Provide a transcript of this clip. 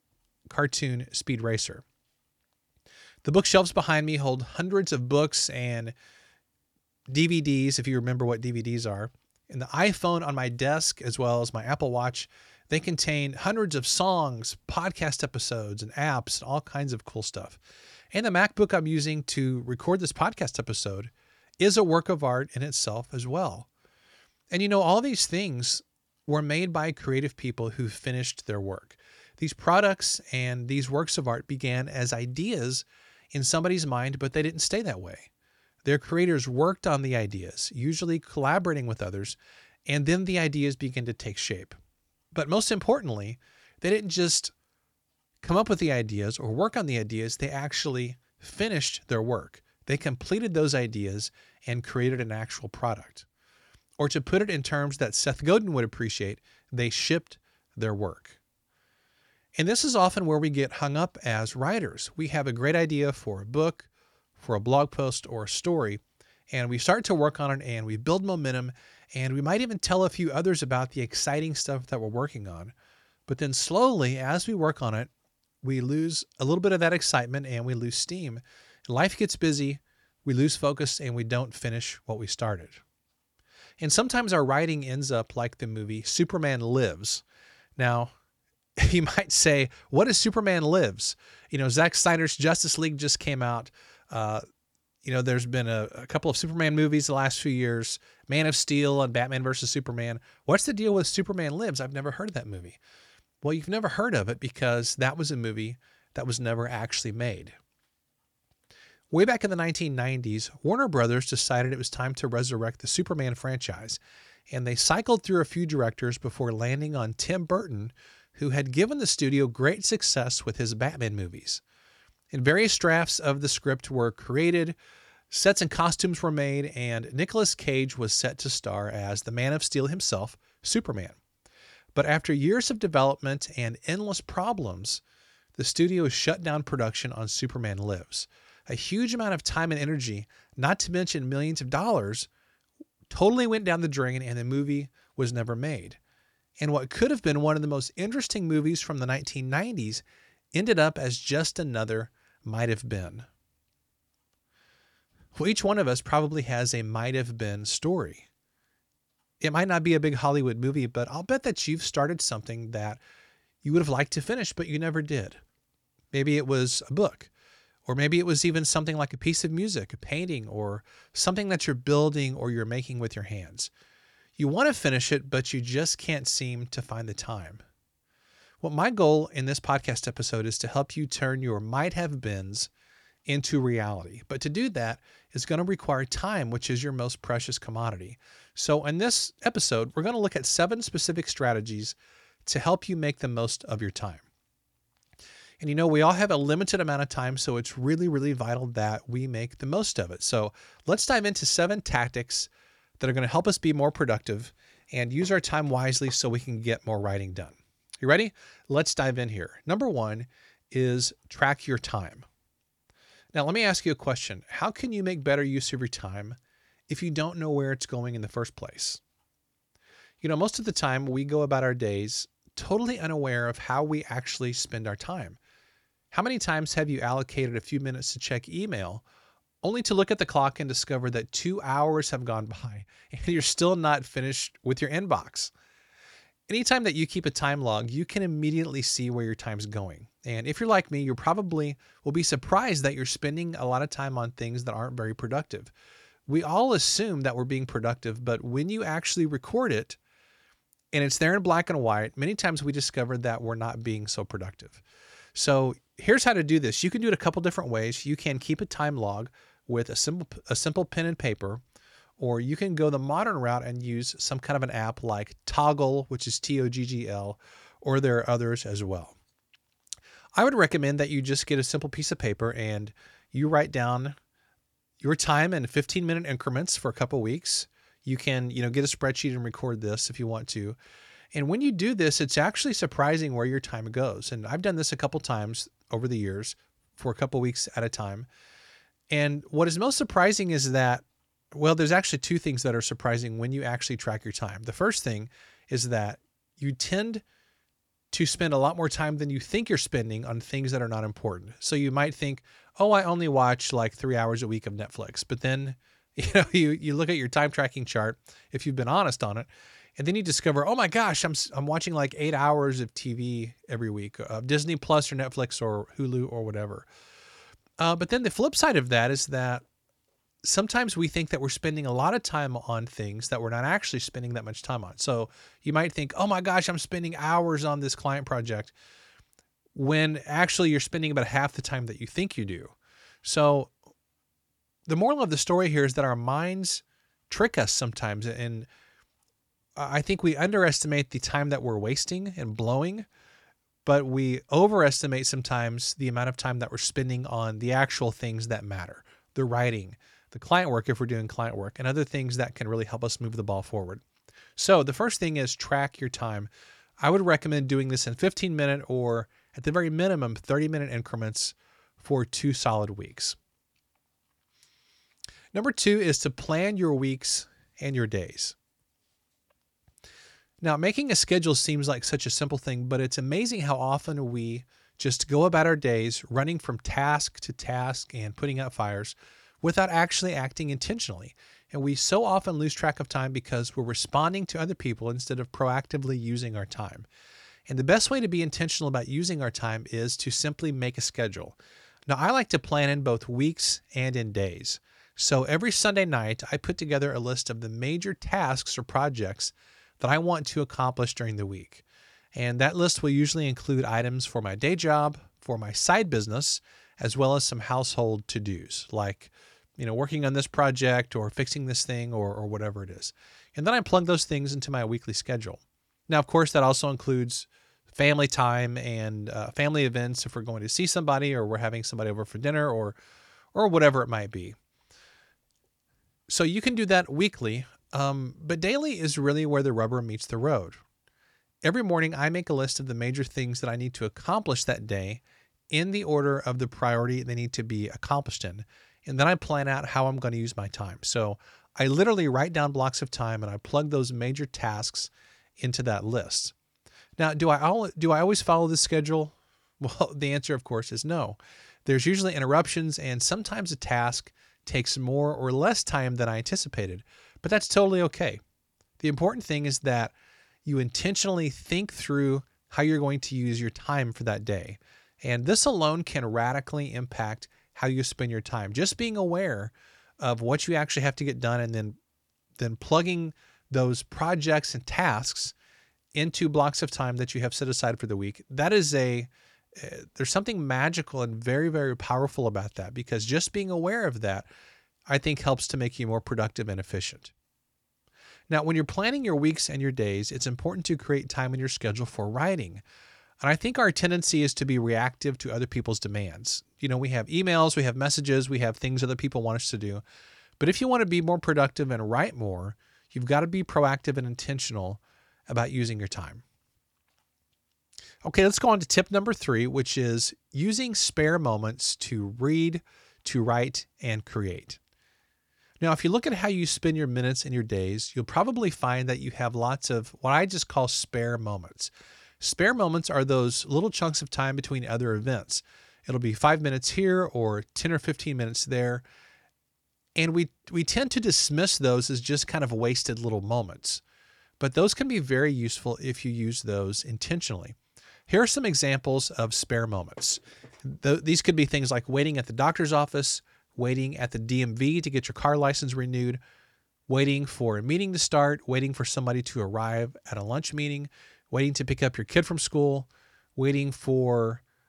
cartoon speed racer The bookshelves behind me hold hundreds of books and DVDs if you remember what DVDs are and the iPhone on my desk as well as my Apple Watch they contain hundreds of songs, podcast episodes and apps and all kinds of cool stuff. And the MacBook I'm using to record this podcast episode is a work of art in itself as well. And you know all these things were made by creative people who finished their work. These products and these works of art began as ideas in somebody's mind, but they didn't stay that way. Their creators worked on the ideas, usually collaborating with others, and then the ideas began to take shape. But most importantly, they didn't just come up with the ideas or work on the ideas, they actually finished their work. They completed those ideas and created an actual product. Or to put it in terms that Seth Godin would appreciate, they shipped their work. And this is often where we get hung up as writers. We have a great idea for a book, for a blog post, or a story, and we start to work on it and we build momentum, and we might even tell a few others about the exciting stuff that we're working on. But then slowly, as we work on it, we lose a little bit of that excitement and we lose steam. Life gets busy, we lose focus, and we don't finish what we started. And sometimes our writing ends up like the movie Superman Lives. Now, you might say, What is Superman Lives? You know, Zack Snyder's Justice League just came out. Uh, you know, there's been a, a couple of Superman movies the last few years Man of Steel and Batman versus Superman. What's the deal with Superman Lives? I've never heard of that movie. Well, you've never heard of it because that was a movie that was never actually made. Way back in the 1990s, Warner Brothers decided it was time to resurrect the Superman franchise, and they cycled through a few directors before landing on Tim Burton, who had given the studio great success with his Batman movies. And various drafts of the script were created, sets and costumes were made, and Nicolas Cage was set to star as the Man of Steel himself, Superman. But after years of development and endless problems, the studio shut down production on Superman Lives. A huge amount of time and energy, not to mention millions of dollars, totally went down the drain and the movie was never made. And what could have been one of the most interesting movies from the 1990s ended up as just another might have been. Well, each one of us probably has a might have been story. It might not be a big Hollywood movie, but I'll bet that you've started something that you would have liked to finish, but you never did. Maybe it was a book. Or maybe it was even something like a piece of music, a painting, or something that you're building or you're making with your hands. You want to finish it, but you just can't seem to find the time. Well, my goal in this podcast episode is to help you turn your might have been's into reality. But to do that is going to require time, which is your most precious commodity. So in this episode, we're going to look at seven specific strategies to help you make the most of your time. And you know, we all have a limited amount of time, so it's really, really vital that we make the most of it. So let's dive into seven tactics that are gonna help us be more productive and use our time wisely so we can get more writing done. You ready? Let's dive in here. Number one is track your time. Now, let me ask you a question How can you make better use of your time if you don't know where it's going in the first place? You know, most of the time we go about our days totally unaware of how we actually spend our time. How many times have you allocated a few minutes to check email, only to look at the clock and discover that two hours have gone by and you're still not finished with your inbox? Anytime that you keep a time log, you can immediately see where your time's going. And if you're like me, you probably will be surprised that you're spending a lot of time on things that aren't very productive. We all assume that we're being productive, but when you actually record it, and it's there in black and white, many times we discover that we're not being so productive. So here's how to do this you can do it a couple different ways you can keep a time log with a simple, a simple pen and paper or you can go the modern route and use some kind of an app like toggle which is toggl or there are others as well i would recommend that you just get a simple piece of paper and you write down your time in 15 minute increments for a couple of weeks you can you know get a spreadsheet and record this if you want to and when you do this it's actually surprising where your time goes and i've done this a couple times over the years for a couple weeks at a time and what is most surprising is that well there's actually two things that are surprising when you actually track your time the first thing is that you tend to spend a lot more time than you think you're spending on things that are not important so you might think oh i only watch like three hours a week of netflix but then you know you, you look at your time tracking chart if you've been honest on it and then you discover, oh my gosh, I'm I'm watching like eight hours of TV every week, uh, Disney Plus or Netflix or Hulu or whatever. Uh, but then the flip side of that is that sometimes we think that we're spending a lot of time on things that we're not actually spending that much time on. So you might think, oh my gosh, I'm spending hours on this client project, when actually you're spending about half the time that you think you do. So the moral of the story here is that our minds trick us sometimes and. I think we underestimate the time that we're wasting and blowing, but we overestimate sometimes the amount of time that we're spending on the actual things that matter the writing, the client work, if we're doing client work, and other things that can really help us move the ball forward. So, the first thing is track your time. I would recommend doing this in 15 minute or at the very minimum 30 minute increments for two solid weeks. Number two is to plan your weeks and your days. Now, making a schedule seems like such a simple thing, but it's amazing how often we just go about our days running from task to task and putting out fires without actually acting intentionally. And we so often lose track of time because we're responding to other people instead of proactively using our time. And the best way to be intentional about using our time is to simply make a schedule. Now, I like to plan in both weeks and in days. So every Sunday night, I put together a list of the major tasks or projects that i want to accomplish during the week and that list will usually include items for my day job for my side business as well as some household to-dos like you know working on this project or fixing this thing or, or whatever it is and then i plug those things into my weekly schedule now of course that also includes family time and uh, family events if we're going to see somebody or we're having somebody over for dinner or or whatever it might be so you can do that weekly um, but daily is really where the rubber meets the road. Every morning, I make a list of the major things that I need to accomplish that day, in the order of the priority they need to be accomplished in, and then I plan out how I'm going to use my time. So I literally write down blocks of time, and I plug those major tasks into that list. Now, do I al- do I always follow the schedule? Well, the answer, of course, is no. There's usually interruptions, and sometimes a task takes more or less time than I anticipated but that's totally okay the important thing is that you intentionally think through how you're going to use your time for that day and this alone can radically impact how you spend your time just being aware of what you actually have to get done and then, then plugging those projects and tasks into blocks of time that you have set aside for the week that is a uh, there's something magical and very very powerful about that because just being aware of that I think helps to make you more productive and efficient. Now, when you're planning your weeks and your days, it's important to create time in your schedule for writing. And I think our tendency is to be reactive to other people's demands. You know, we have emails, we have messages, we have things other people want us to do. But if you want to be more productive and write more, you've got to be proactive and intentional about using your time. Okay, let's go on to tip number 3, which is using spare moments to read, to write and create. Now, if you look at how you spend your minutes and your days, you'll probably find that you have lots of what I just call spare moments. Spare moments are those little chunks of time between other events. It'll be five minutes here or 10 or 15 minutes there. And we, we tend to dismiss those as just kind of wasted little moments. But those can be very useful if you use those intentionally. Here are some examples of spare moments Th- these could be things like waiting at the doctor's office waiting at the DMV to get your car license renewed, waiting for a meeting to start, waiting for somebody to arrive at a lunch meeting, waiting to pick up your kid from school, waiting for